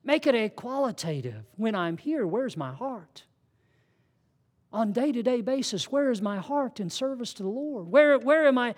make it a qualitative when i'm here where's my heart on day-to-day basis where is my heart in service to the lord where, where am i